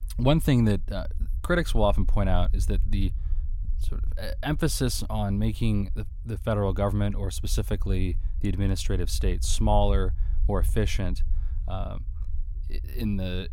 one thing that uh, critics will often point out is that the sort of emphasis on making the, the federal government or specifically the administrative state smaller. More efficient, uh, in the